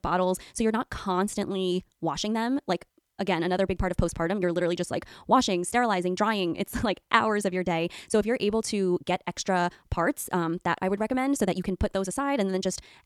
bottles, so you're not constantly washing them. Like, again, another big part of postpartum, you're literally just like washing, sterilizing, drying. It's like hours of your day. So, if you're able to get extra parts, um, that I would recommend so that you can put those aside and then just.